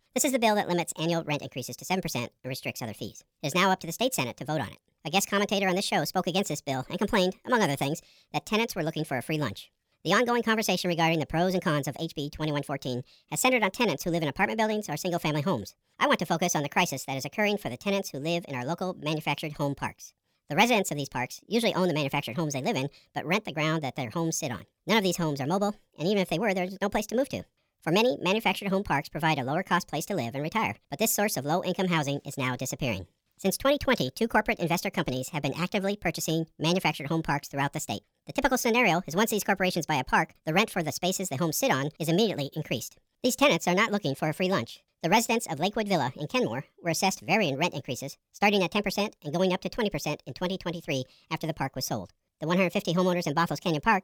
This is the bill that limits annual rent increases to 7% and restricts other fees. It is now up to the State Senate to vote on it. A guest commentator on this show spoke against this bill and complained, among other things, that tenants were looking for a free lunch. The ongoing conversation regarding the pros and cons of HB 2114 has centered on tenants who live in apartment buildings or single family homes. I want to focus on the crisis that is occurring for the tenants who live in our local manufactured home parks. The residents of these parks usually own the manufactured homes they live in, but rent the ground that their homes sit on. None of these homes are mobile, and even if they were, there's no place to move to. For many, manufactured home parks provide a lower cost place to live and retire, but this source of low income housing is now disappearing. Since 2020, two corporate investor companies have been actively purchasing manufactured home parks throughout the state. The typical scenario is once these corporations buy a park, the rent for the spaces the homes sit on is immediately increased. These tenants are not looking for a free lunch. The residents of Lakewood Villa in Kenmore were assessed varying rent increases, starting at 10% and going up to 20% in 2023 after the park was sold. The 150 homeowners in Bothell's Canyon Park